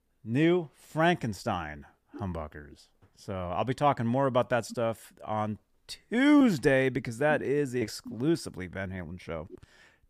New Frankenstein humbuckers. So I'll be talking more about that stuff on Tuesday because that is the exclusively Van Halen show.